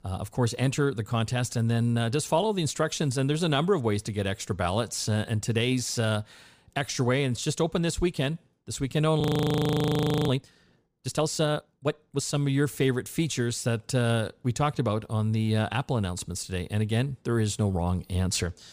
of course, enter the contest and then uh, just follow the instructions. And there's a number of ways to get extra ballots. Uh, and today's uh, extra way, and it's just open this weekend, this weekend only. Just tell us uh, what was some of your favorite features that uh, we talked about on the uh, Apple announcements today. And again, there is no wrong answer.